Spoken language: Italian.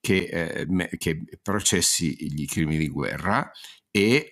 che, eh, me, che processi i crimini di guerra e